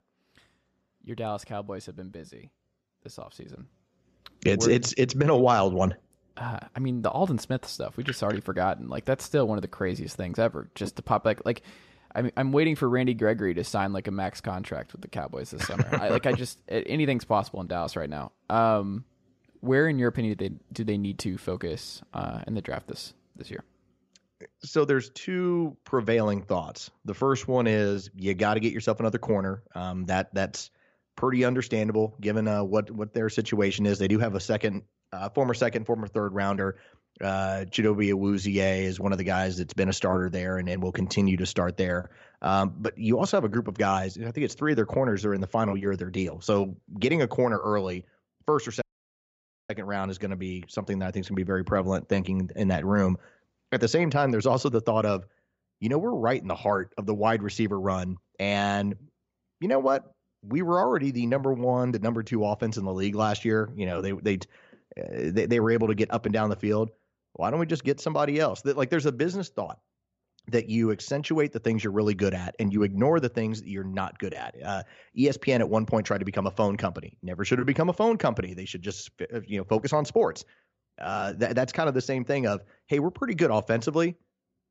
Your Dallas Cowboys have been busy this offseason. It's Word. it's it's been a wild one. Uh, I mean, the Alden Smith stuff, we just already forgotten. Like that's still one of the craziest things ever just to pop back like I'm I'm waiting for Randy Gregory to sign like a max contract with the Cowboys this summer. I, like I just anything's possible in Dallas right now. Um, where in your opinion do they do they need to focus uh, in the draft this this year? So there's two prevailing thoughts. The first one is you got to get yourself another corner. Um, that that's pretty understandable given uh, what what their situation is. They do have a second uh, former second former third rounder. Uh, Jedobi is one of the guys that's been a starter there and, and will continue to start there. Um, but you also have a group of guys. And I think it's three of their corners are in the final year of their deal, so getting a corner early, first or second round, is going to be something that I think is going to be very prevalent thinking in that room. At the same time, there's also the thought of, you know, we're right in the heart of the wide receiver run, and you know what, we were already the number one, the number two offense in the league last year. You know, they they they, they were able to get up and down the field why don't we just get somebody else that like there's a business thought that you accentuate the things you're really good at and you ignore the things that you're not good at uh, espn at one point tried to become a phone company never should have become a phone company they should just you know focus on sports uh, th- that's kind of the same thing of hey we're pretty good offensively